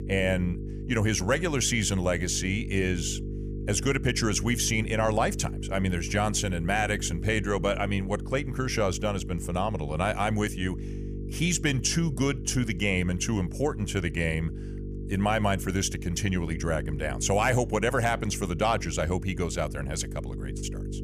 and you know his regular season legacy is as good a pitcher as we've seen in our lifetimes. I mean, there's Johnson and Maddox and Pedro, but I mean, what Clayton Kershaw has done has been phenomenal. And I, I'm with you. He's been too good to the game and too important to the game, in my mind, for this to continually drag him down. So I hope whatever happens for the Dodgers, I hope he goes out there and has a couple of great starts.